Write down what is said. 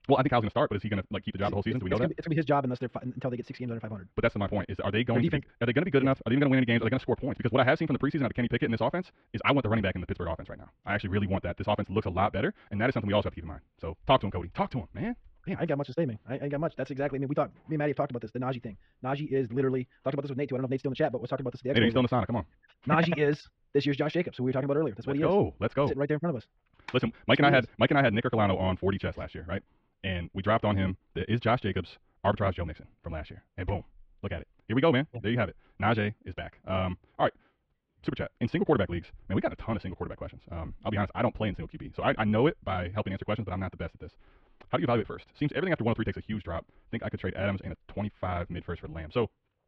Well, I think Howell's gonna start, but is he gonna like keep the job it's, the whole season? Do we know it's that gonna be, it's gonna be his job unless they're fi- until they get six games under five hundred? But that's the, my point: is that are they going to be? Are they gonna be good yeah. enough? Are they even gonna win any games? Are they gonna score points? Because what I have seen from the preseason out of Kenny Pickett in this offense. Is I want the running back in the Pittsburgh offense right now. I actually really want that. This offense looks a lot better. And that is something we also have to keep in mind. So talk to him, Cody. Talk to him, man. Damn. It. I ain't got much to say, man. I ain't got much. That's exactly. I mean, we talked, me and Maddie have talked about this, the Najee thing. Najee is literally, talked about this with Nate too. I don't know if Nate's still in the chat, but we're talking about this at the expo. Nate, are you he's still like, in the sauna? Come on. Najee is. This year's Josh Jacobs, who we were talking about earlier. That's what Let's he go. is. Let's go. Let's go. Sitting right there in front of us. Listen, Mike That's and I had is. Mike and I had Nick Arcalano on 40 Chess last year, right? And we dropped on him. The, is Josh Jacobs arbitrage Joe Mixon from last year? And boom, look at it. Here we go, man. Yeah. There you have it. Najee is back. Um, all right. Super chat in single quarterback leagues man We've gotten a ton of single quarterback questions. Um, I'll be honest, I don't play in single QB, so I, I know it by helping answer questions, but I'm not the best at this. How do you evaluate first? Seems everything after 103 takes a huge drop. Think I could trade Adams and a 25 mid first for Lamb. So,